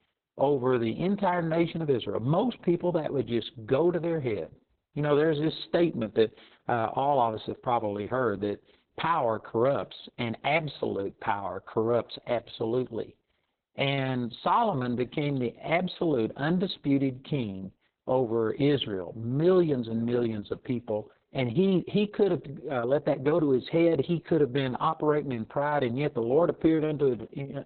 over the entire nation of Israel most people that would just go to their head you know there's this statement that uh, all of us have probably heard that power corrupts and absolute power corrupts absolutely and solomon became the absolute undisputed king over israel millions and millions of people and he he could have uh, let that go to his head he could have been operating in pride and yet the lord appeared unto, it,